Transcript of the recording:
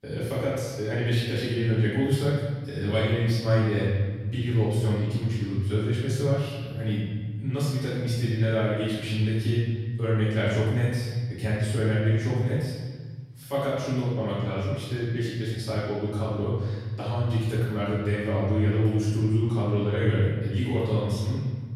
Fakat hani Beşiktaş'a geri dönecek olursak Valerian İsmail'e bir yıl opsiyon, iki buçuk yıllık bir sözleşmesi var. Hani nasıl bir takım istediğine dair geçmişindeki örnekler çok net. Kendi söylemleri çok net. Fakat şunu da unutmamak lazım. İşte Beşiktaş'ın sahip olduğu kadro daha önceki takımlarda devraldığı ya da oluşturduğu kadrolara göre lig ortalamasının